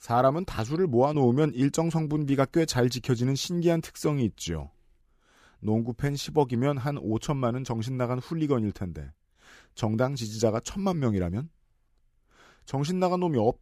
사람은 다수를 모아놓으면 일정 성분비가 꽤잘 지켜지는 신기한 특성이 있죠 농구팬 10억이면 한 5천만은 정신나간 훌리건일 텐데 정당 지지자가 천만 명이라면? 정신 나간 놈이